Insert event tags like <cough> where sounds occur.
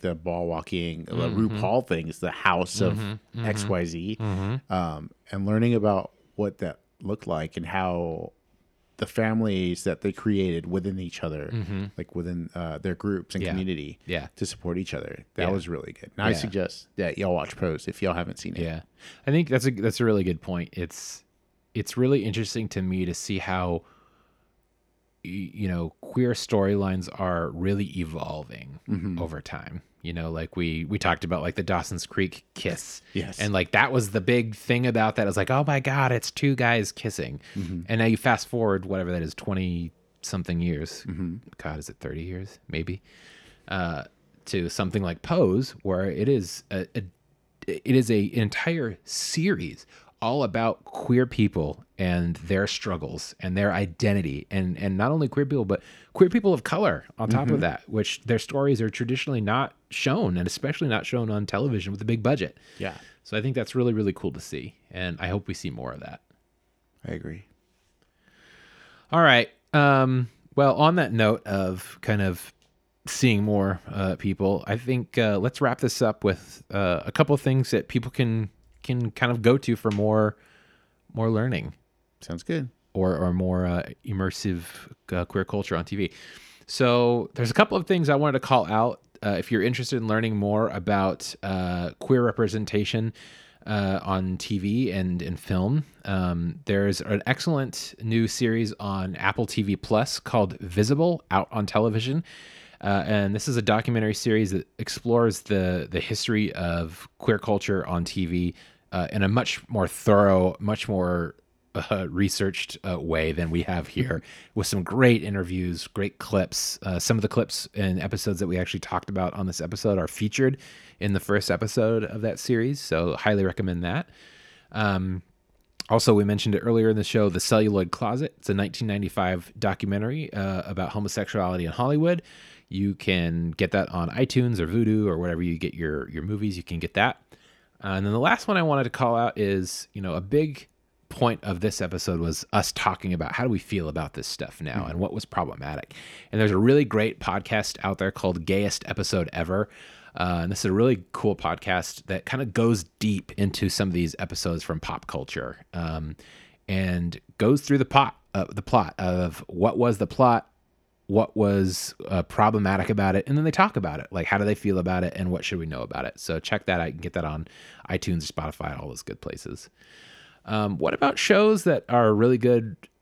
the ball walking, mm-hmm. the RuPaul things, the House mm-hmm. of X Y Z, and learning about what that looked like and how. The families that they created within each other, mm-hmm. like within uh, their groups and yeah. community, yeah, to support each other, that yeah. was really good. Now yeah. I suggest that y'all watch Pose if y'all haven't seen it. Yeah, I think that's a that's a really good point. It's it's really interesting to me to see how you know queer storylines are really evolving mm-hmm. over time. You know, like we we talked about, like the Dawson's Creek kiss, yes, and like that was the big thing about that. It was like, oh my God, it's two guys kissing. Mm-hmm. And now you fast forward, whatever that is, twenty something years. Mm-hmm. God, is it thirty years? Maybe. uh, To something like Pose, where it is a, a it is a an entire series. All about queer people and their struggles and their identity, and and not only queer people but queer people of color. On top mm-hmm. of that, which their stories are traditionally not shown, and especially not shown on television with a big budget. Yeah. So I think that's really really cool to see, and I hope we see more of that. I agree. All right. Um, well, on that note of kind of seeing more uh, people, I think uh, let's wrap this up with uh, a couple of things that people can. Can kind of go to for more, more learning, sounds good, or or more uh, immersive uh, queer culture on TV. So there's a couple of things I wanted to call out. Uh, if you're interested in learning more about uh, queer representation uh, on TV and in film, um, there's an excellent new series on Apple TV Plus called Visible, out on television, uh, and this is a documentary series that explores the the history of queer culture on TV. Uh, in a much more thorough much more uh, researched uh, way than we have here <laughs> with some great interviews great clips uh, some of the clips and episodes that we actually talked about on this episode are featured in the first episode of that series so highly recommend that um, also we mentioned it earlier in the show the celluloid closet it's a 1995 documentary uh, about homosexuality in hollywood you can get that on itunes or vudu or whatever you get your your movies you can get that uh, and then the last one I wanted to call out is you know, a big point of this episode was us talking about how do we feel about this stuff now mm-hmm. and what was problematic. And there's a really great podcast out there called Gayest Episode Ever. Uh, and this is a really cool podcast that kind of goes deep into some of these episodes from pop culture um, and goes through the pot, uh, the plot of what was the plot. What was uh, problematic about it? And then they talk about it. Like, how do they feel about it? And what should we know about it? So, check that out. You can get that on iTunes, Spotify, all those good places. Um, what about shows that are a really good